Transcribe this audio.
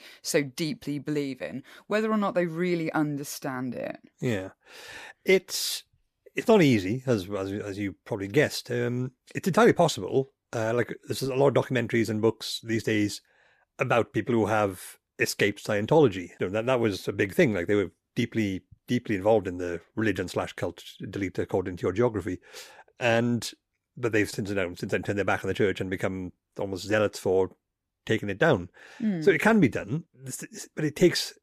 so deeply believe in, whether or not they really understand it? Yeah, it's it's not easy, as as, as you probably guessed. Um, it's entirely possible. Uh, like there's a lot of documentaries and books these days about people who have escaped Scientology. That that was a big thing. Like they were deeply, deeply involved in the religion slash cult delete according to your geography. And but they've since since then turned their back on the church and become almost zealots for taking it down. Mm. So it can be done. But it takes